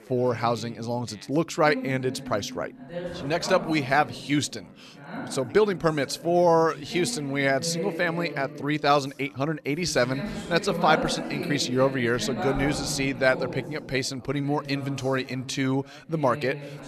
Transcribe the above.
for housing as long as it looks right and it's priced right. So, next up we have Houston. So, building permits for Houston, we had single family at 3,887. And that's a 5% increase year over year. So, good news to see that they're picking up pace and putting more inventory into the market.